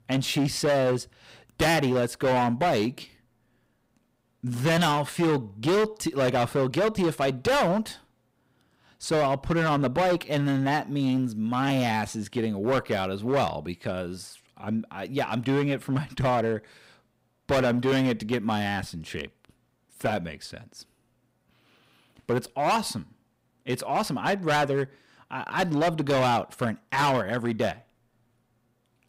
and she says daddy let's go on bike then I'll feel guilty like I'll feel guilty if I don't so I'll put her on the bike and then that means my ass is getting a workout as well because I'm I, yeah I'm doing it for my daughter but I'm doing it to get my ass in shape if that makes sense but it's awesome it's awesome I'd rather I'd love to go out for an hour every day